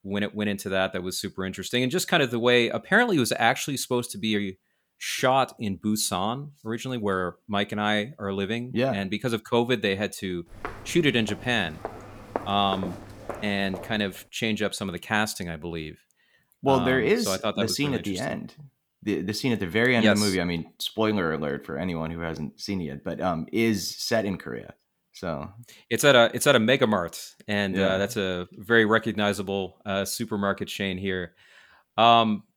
when it went into that, that was super interesting. And just kind of the way apparently it was actually supposed to be shot in Busan originally, where Mike and I are living. Yeah, and because of COVID, they had to shoot it in Japan. Um and kind of change up some of the casting, I believe. Well, there um, is so the scene at the end. The the scene at the very end yes. of the movie. I mean, spoiler alert for anyone who hasn't seen it yet, but um is set in Korea. So it's at a it's at a Megamart, and yeah. uh, that's a very recognizable uh supermarket chain here. Um